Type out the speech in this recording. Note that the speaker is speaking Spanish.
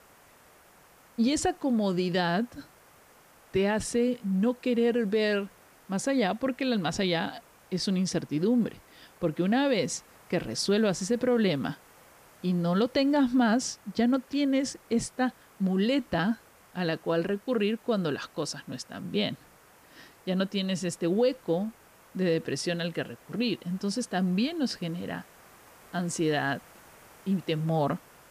Y esa comodidad te hace no querer ver más allá porque el más allá es una incertidumbre. Porque una vez que resuelvas ese problema y no lo tengas más, ya no tienes esta muleta a la cual recurrir cuando las cosas no están bien. Ya no tienes este hueco de depresión al que recurrir. Entonces también nos genera ansiedad y temor